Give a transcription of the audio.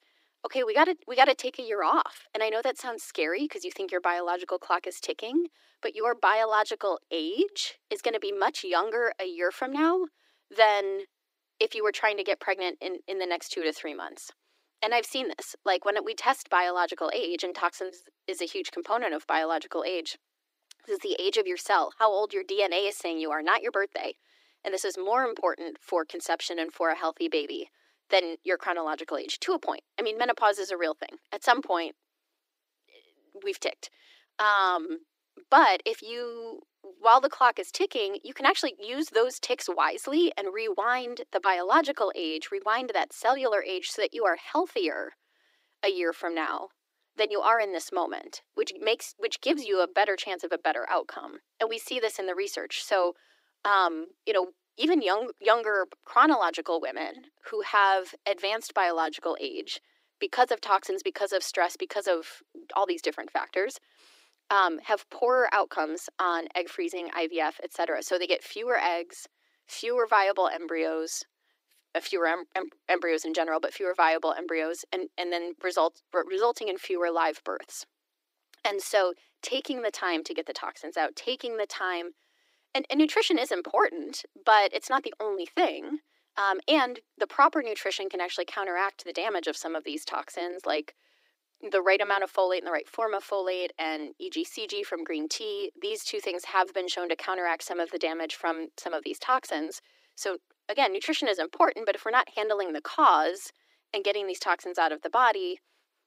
okay we gotta we gotta take a year off and i know that sounds scary because you think your biological clock is ticking but your biological age is going to be much younger a year from now than if you were trying to get pregnant in, in the next two to three months and i've seen this like when we test biological age and toxins is a huge component of biological age is the age of your cell, how old your DNA is saying you are, not your birthday. And this is more important for conception and for a healthy baby than your chronological age to a point. I mean, menopause is a real thing. At some point, we've ticked. Um, but if you, while the clock is ticking, you can actually use those ticks wisely and rewind the biological age, rewind that cellular age so that you are healthier a year from now. Than you are in this moment, which makes which gives you a better chance of a better outcome. And we see this in the research. So um, you know, even young, younger chronological women who have advanced biological age because of toxins, because of stress, because of all these different factors, um, have poorer outcomes on egg freezing, IVF, et cetera. So they get fewer eggs, fewer viable embryos, a fewer emb- emb- embryos in general, but fewer viable embryos, and and then result re- resulting in fewer live births. And so, taking the time to get the toxins out, taking the time, and, and nutrition is important, but it's not the only thing. Um, and the proper nutrition can actually counteract the damage of some of these toxins, like the right amount of folate and the right form of folate, and EGCG from green tea. These two things have been shown to counteract some of the damage from some of these toxins. So. Again, nutrition is important, but if we're not handling the cause and getting these toxins out of the body,